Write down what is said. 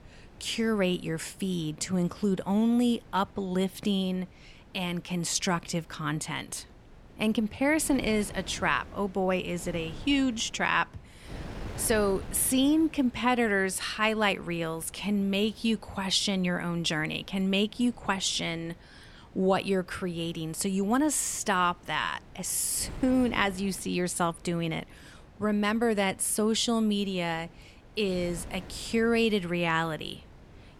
curate your feed to include only uplifting and constructive content. And comparison is a trap. Oh boy, is it a huge trap. So, seeing competitors highlight reels can make you question your own journey, can make you question what you're creating. So, you wanna stop that as soon as you see yourself doing it. Remember that social media is a curated reality,